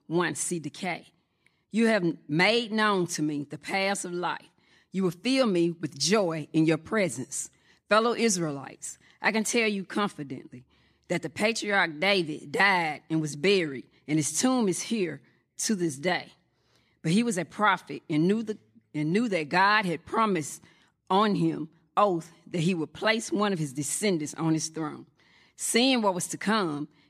ones see decay. You have made known to me the paths of life. You will fill me with joy in your presence. Fellow Israelites, I can tell you confidently that the patriarch David died and was buried, and his tomb is here to this day but he was a prophet and knew the and knew that God had promised on him oath that he would place one of his descendants on his throne seeing what was to come